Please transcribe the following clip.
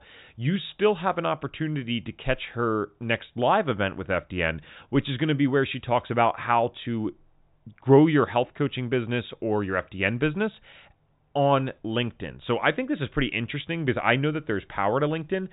you still have an opportunity to catch her next live event with FDN, which is gonna be where she talks about how to grow your health coaching business or your FDN business on LinkedIn. So I think this is pretty interesting, because I know that there's power to LinkedIn,